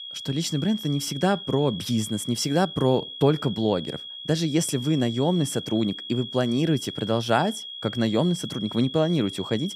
что личный бренд — это не всегда про бизнес, не всегда про только блогеров. Даже если вы наемный сотрудник, и вы планируете продолжать как наемный сотрудник, вы не планируете